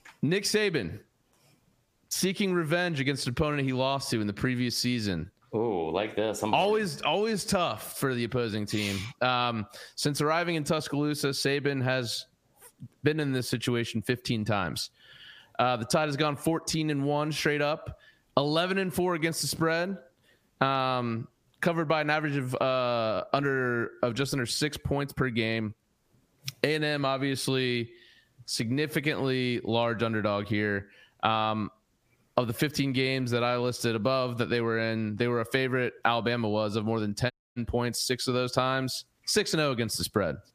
Nick Saban seeking revenge against an opponent he lost to in the previous season. Oh, like this. I'm always, here. always tough for the opposing team. Um, since arriving in Tuscaloosa, Saban has been in this situation 15 times. Uh, the tide has gone 14 and 1 straight up, 11 and 4 against the spread. Um, Covered by an average of uh, under of just under six points per game. A and M obviously significantly large underdog here. Um, of the fifteen games that I listed above, that they were in, they were a favorite. Alabama was of more than ten points six of those times. Six and zero against the spread.